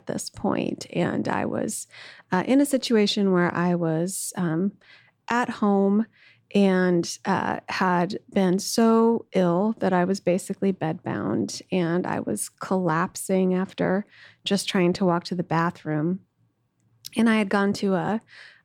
this point and i was uh, in a situation where i was um, at home and uh, had been so ill that i was basically bedbound and i was collapsing after just trying to walk to the bathroom and i had gone to a